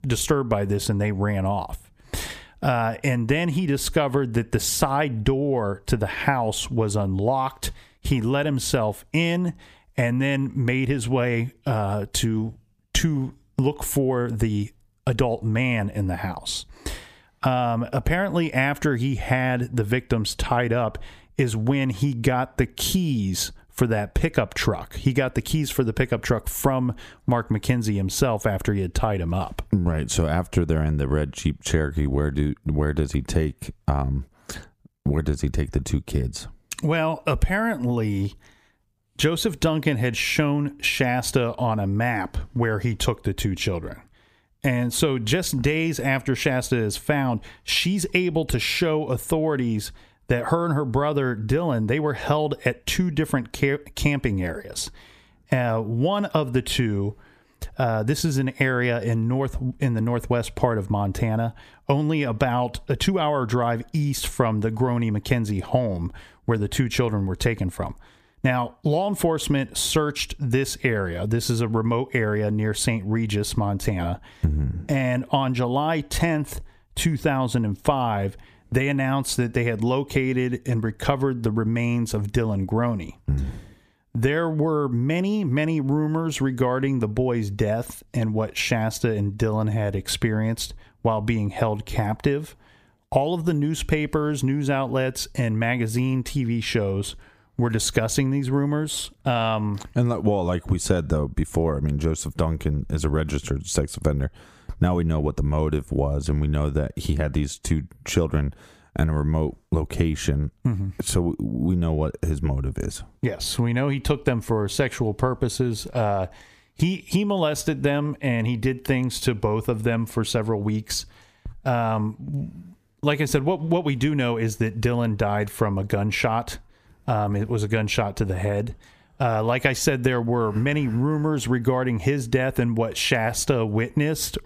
disturbed by this and they ran off uh, and then he discovered that the side door to the house was unlocked he let himself in and then made his way uh, to to look for the adult man in the house um, apparently after he had the victims tied up is when he got the keys for that pickup truck he got the keys for the pickup truck from mark mckenzie himself after he had tied him up right so after they're in the red jeep cherokee where do where does he take um where does he take the two kids well apparently joseph duncan had shown shasta on a map where he took the two children and so just days after shasta is found she's able to show authorities that her and her brother dylan they were held at two different camp- camping areas uh, one of the two uh, this is an area in north in the northwest part of montana only about a two hour drive east from the Grony mckenzie home where the two children were taken from now, law enforcement searched this area. This is a remote area near St. Regis, Montana. Mm-hmm. And on July 10th, 2005, they announced that they had located and recovered the remains of Dylan Groney. Mm-hmm. There were many, many rumors regarding the boy's death and what Shasta and Dylan had experienced while being held captive. All of the newspapers, news outlets, and magazine TV shows. We're discussing these rumors um, and well like we said though before I mean Joseph Duncan is a registered sex offender. Now we know what the motive was and we know that he had these two children in a remote location mm-hmm. so we know what his motive is. Yes we know he took them for sexual purposes. Uh, he, he molested them and he did things to both of them for several weeks. Um, like I said, what what we do know is that Dylan died from a gunshot. Um, it was a gunshot to the head. Uh, like I said, there were many rumors regarding his death and what Shasta witnessed